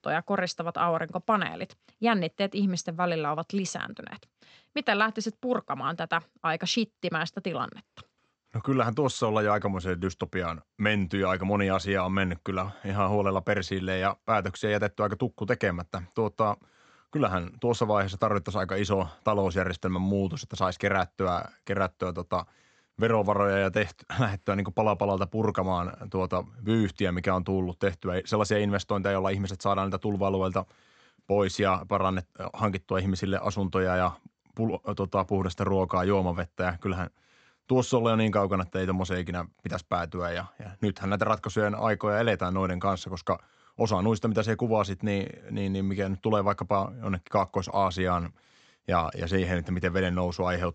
koristavat aurinkopaneelit. Jännitteet ihmisten välillä ovat lisääntyneet. Miten lähtisit purkamaan tätä aika shittimäistä tilannetta? No kyllähän tuossa ollaan jo aikamoiseen dystopiaan menty ja aika moni asia on mennyt kyllä ihan huolella persille ja päätöksiä jätetty aika tukku tekemättä. Tuota, kyllähän tuossa vaiheessa tarvittaisiin aika iso talousjärjestelmän muutos, että saisi kerättyä tuota verovaroja ja tehty, lähdettyä niin pala palapalalta purkamaan tuota vyyhtiä, mikä on tullut tehtyä. Sellaisia investointeja, joilla ihmiset saadaan niitä tulva pois ja paranne, hankittua ihmisille asuntoja ja tuota, puhdasta ruokaa, juomavettä. Ja kyllähän tuossa ollaan jo niin kaukana, että ei tuommoisen ikinä pitäisi päätyä. Ja, ja, nythän näitä ratkaisujen aikoja eletään noiden kanssa, koska osa nuista, mitä se kuvasit, niin, niin, niin, mikä nyt tulee vaikkapa jonnekin Kaakkois-Aasiaan, ja, ja, siihen, että miten veden nousu